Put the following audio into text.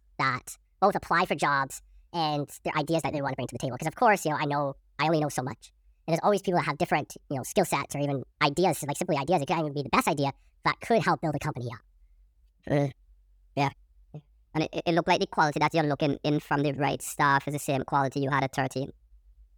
that both apply for jobs and their ideas that they want to bring to the table because of course you know i know i only know so much and there's always people that have different you know, skill sets or even ideas, like simply ideas. It could even be the best idea that could help build a company up. Yeah. And it, it looked like the quality that you're looking in from the right staff is the same quality you had at 13.